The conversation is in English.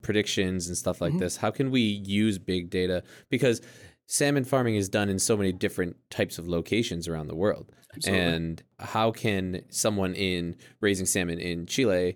predictions and stuff like mm-hmm. this. How can we use big data? Because. Salmon farming is done in so many different types of locations around the world. Absolutely. And how can someone in raising salmon in Chile